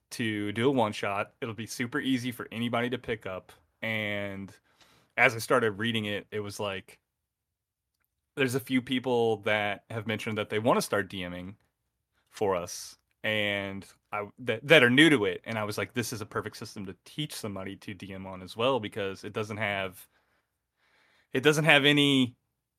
to do a one shot it'll be super easy for anybody to pick up and as i started reading it it was like there's a few people that have mentioned that they want to start dming for us and i that, that are new to it and i was like this is a perfect system to teach somebody to dm on as well because it doesn't have it doesn't have any